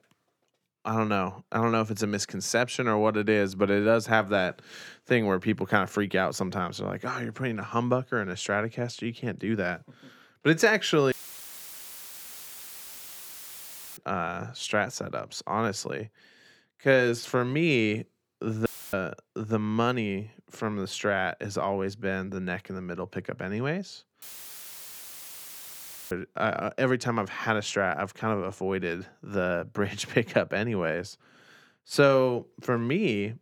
I don't know. I don't know if it's a misconception or what it is, but it does have that thing where people kind of freak out sometimes. They're like, Oh, you're putting a humbucker and a stratocaster? You can't do that. But it's actually favorite uh strat setups, honestly. Cause for me, the the money from the strat has always been the neck and the middle pickup anyways i've uh, every time i've had a strat i've kind of avoided the bridge pickup anyways so for me